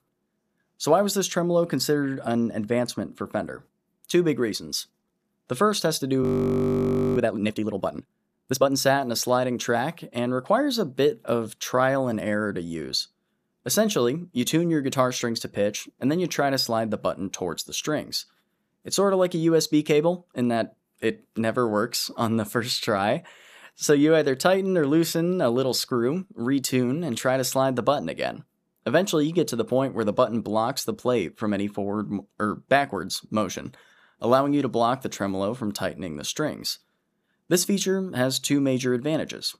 So, why was this tremolo considered an advancement for Fender? Two big reasons. The first has to do with that nifty little button. This button sat in a sliding track and requires a bit of trial and error to use. Essentially, you tune your guitar strings to pitch, and then you try to slide the button towards the strings. It's sort of like a USB cable in that it never works on the first try, so you either tighten or loosen a little screw, retune, and try to slide the button again. Eventually, you get to the point where the button blocks the plate from any forward or mo- er, backwards motion, allowing you to block the tremolo from tightening the strings. This feature has two major advantages.